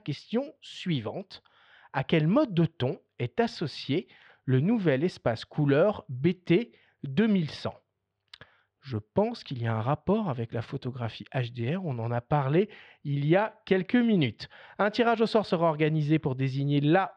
question suivante. À quel mode de ton est associé le nouvel espace couleur BT2100 je pense qu'il y a un rapport avec la photographie HDR. On en a parlé il y a quelques minutes. Un tirage au sort sera organisé pour désigner là